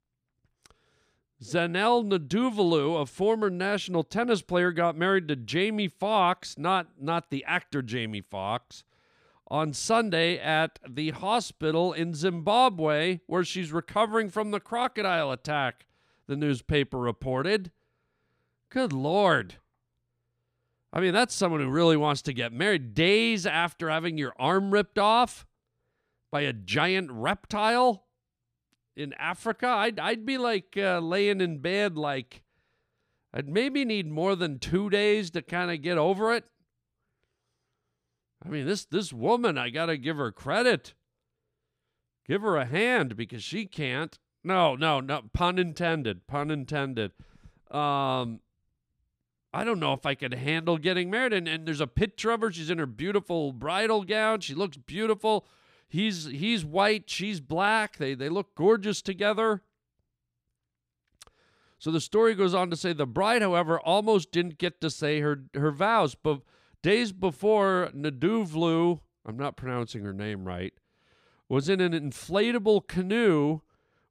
Zanel Nduvalu, a former national tennis player, got married to Jamie Fox, not, not the actor Jamie Fox on sunday at the hospital in zimbabwe where she's recovering from the crocodile attack the newspaper reported good lord i mean that's someone who really wants to get married days after having your arm ripped off by a giant reptile in africa i'd, I'd be like uh, laying in bed like i'd maybe need more than two days to kind of get over it I mean this this woman I gotta give her credit. Give her a hand because she can't no, no, no, pun intended, pun intended. Um I don't know if I could handle getting married, and, and there's a picture of her, she's in her beautiful bridal gown, she looks beautiful, he's he's white, she's black, they, they look gorgeous together. So the story goes on to say the bride, however, almost didn't get to say her her vows, but Days before Naduvlu, I'm not pronouncing her name right, was in an inflatable canoe